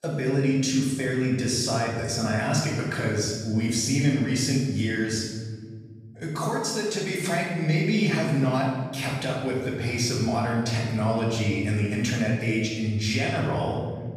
ability to fairly decide this? And I ask it because we've seen in recent years. Courts that, to be frank, maybe have not kept up with the pace of modern technology and the internet age in general,